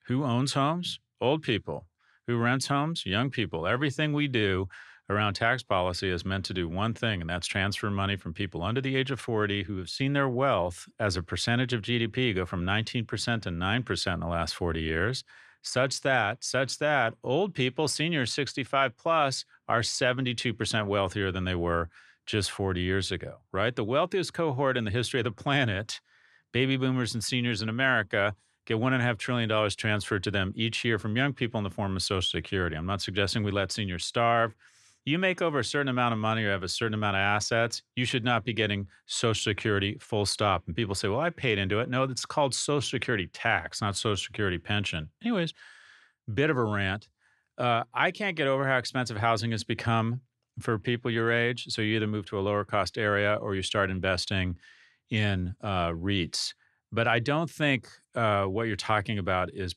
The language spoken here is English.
who owns homes old people who rents homes young people everything we do around tax policy is meant to do one thing and that's transfer money from people under the age of 40 who have seen their wealth as a percentage of gdp go from 19% to 9% in the last 40 years such that such that old people seniors 65 plus are 72% wealthier than they were just 40 years ago, right? The wealthiest cohort in the history of the planet, baby boomers and seniors in America, get $1.5 trillion transferred to them each year from young people in the form of Social Security. I'm not suggesting we let seniors starve. You make over a certain amount of money or have a certain amount of assets, you should not be getting Social Security full stop. And people say, well, I paid into it. No, it's called Social Security tax, not Social Security pension. Anyways, bit of a rant. Uh, I can't get over how expensive housing has become. For people your age. So you either move to a lower cost area or you start investing in uh, REITs. But I don't think uh, what you're talking about is